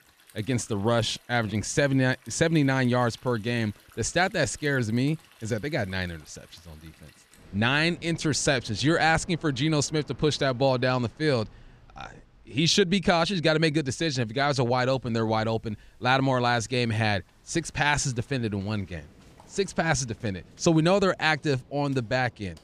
against the Rush, averaging 79, 79 yards per game. The stat that scares me is that they got nine interceptions on defense. Nine interceptions. You're asking for Geno Smith to push that ball down the field. Uh, he should be cautious. He's got to make a good decision. If you guys are wide open, they're wide open. Lattimore last game had six passes defended in one game. Six passes defended. So we know they're active on the back end.